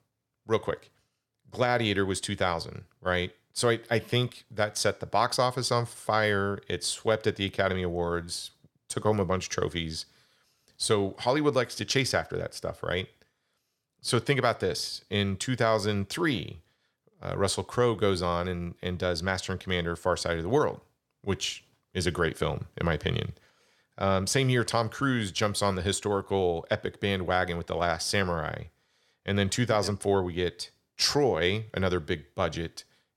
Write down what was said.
Real quick, Gladiator was 2000, right? So I, I think that set the box office on fire. It swept at the Academy Awards, took home a bunch of trophies. So Hollywood likes to chase after that stuff, right? So think about this in 2003, uh, Russell Crowe goes on and, and does Master and Commander Far Side of the World, which is a great film, in my opinion. Um, same year, Tom Cruise jumps on the historical epic bandwagon with The Last Samurai and then 2004 we get troy another big budget